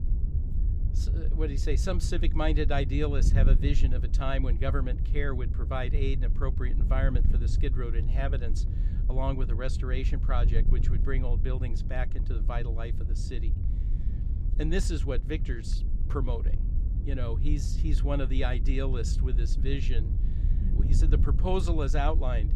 So, what do you say? Some civic-minded idealists have a vision of a time when government care would provide aid and appropriate environment for the Skid Row inhabitants, along with a restoration project which would bring old buildings back into the vital life of the city. And this is what Victor's promoting. You know, he's he's one of the idealists with this vision he said the proposal as outlined